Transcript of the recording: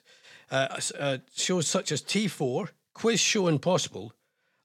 Uh, uh, shows such as T4, Quiz Show Impossible,